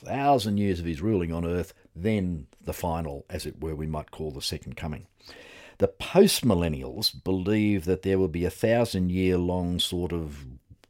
years of his ruling on earth then the final as it were we might call the second coming the post-millennials believe that there will be a thousand year long sort of